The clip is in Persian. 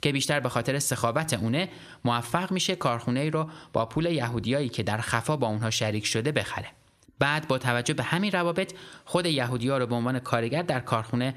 که بیشتر به خاطر سخابت اونه موفق میشه کارخونه ای رو با پول یهودیایی که در خفا با اونها شریک شده بخره. بعد با توجه به همین روابط خود یهودی ها رو به عنوان کارگر در کارخونه